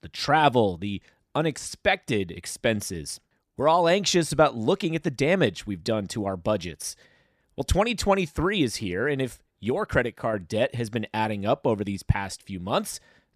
the travel, the unexpected expenses. We're all anxious about looking at the damage we've done to our budgets. Well, 2023 is here, and if your credit card debt has been adding up over these past few months,